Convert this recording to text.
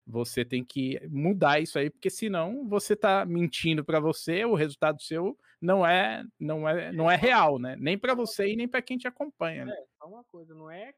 Você tem que mudar isso aí, porque senão você está mentindo para você. O resultado seu não é não é, não é real, né? Nem para você e nem para quem te acompanha. Né? Né? É uma coisa, não é